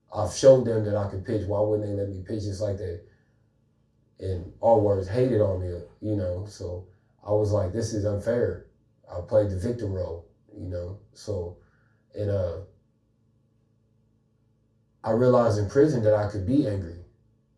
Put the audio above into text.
I've showed them that I could pitch. Why wouldn't they let me pitch just like they, in all words, hated on me, you know? So I was like, this is unfair. I played the victim role, you know? So, and, uh, I realized in prison that I could be angry.